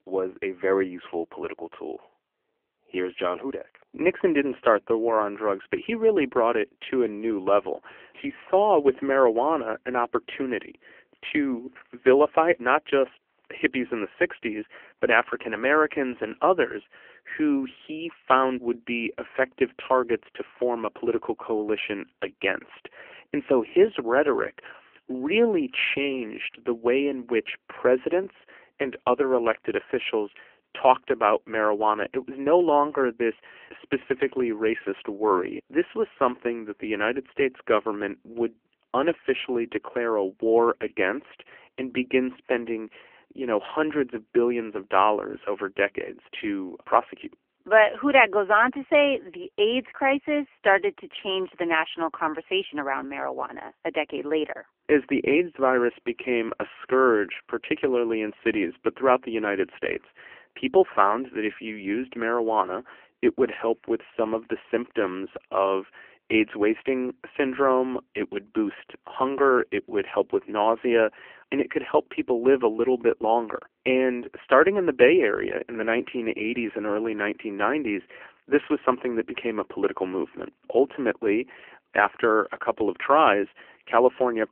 was a very useful political tool. Here's John Hudak. Nixon didn't start the war on drugs, but he really brought it to a new level. He saw with marijuana an opportunity to vilify not just hippies in the 60s, but African Americans and others who he found would be effective targets to form a political coalition against. And so his rhetoric really changed the way in which presidents and other elected officials Talked about marijuana. It was no longer this specifically racist worry. This was something that the United States government would unofficially declare a war against and begin spending, you know, hundreds of billions of dollars over decades to prosecute. But Hudak goes on to say the AIDS crisis started to change the national conversation around marijuana a decade later as the aids virus became a scourge particularly in cities but throughout the united states people found that if you used marijuana it would help with some of the symptoms of aids wasting syndrome it would boost hunger it would help with nausea and it could help people live a little bit longer and starting in the bay area in the 1980s and early 1990s this was something that became a political movement ultimately after a couple of tries, California